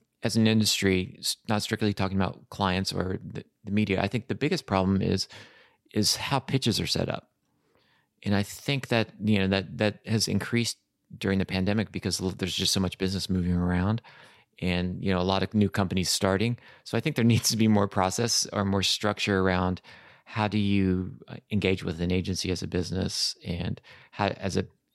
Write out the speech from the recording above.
as an industry not strictly talking about clients or the, the media i think the biggest problem is is how pitches are set up and i think that you know that that has increased during the pandemic because there's just so much business moving around and you know a lot of new companies starting so i think there needs to be more process or more structure around how do you engage with an agency as a business and how as a